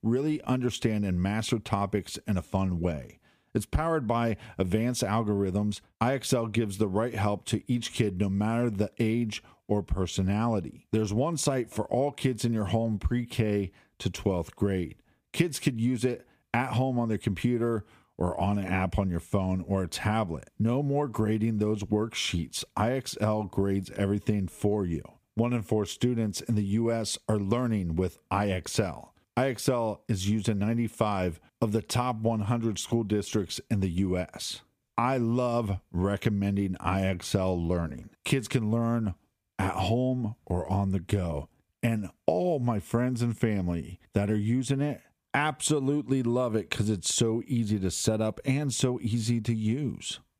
really understand and master topics in a fun way. It's powered by advanced algorithms. IXL gives the right help to each kid no matter the age or personality there's one site for all kids in your home pre-k to 12th grade kids could use it at home on their computer or on an app on your phone or a tablet no more grading those worksheets ixl grades everything for you one in four students in the u.s are learning with ixl ixl is used in 95 of the top 100 school districts in the u.s i love recommending ixl learning kids can learn at home or on the go. And all my friends and family that are using it absolutely love it because it's so easy to set up and so easy to use.